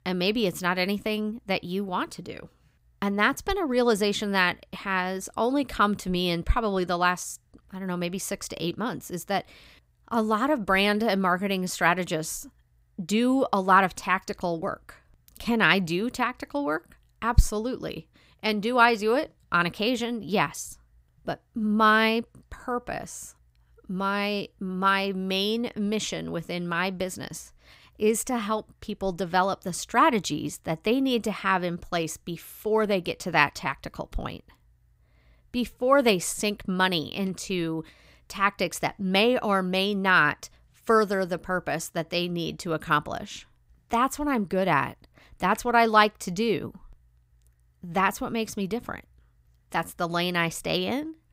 And maybe it's not anything that you want to do. And that's been a realization that has only come to me in probably the last, I don't know, maybe six to eight months is that a lot of brand and marketing strategists do a lot of tactical work. Can I do tactical work? Absolutely and do i do it on occasion yes but my purpose my my main mission within my business is to help people develop the strategies that they need to have in place before they get to that tactical point before they sink money into tactics that may or may not further the purpose that they need to accomplish that's what i'm good at that's what i like to do that's what makes me different. That's the lane I stay in.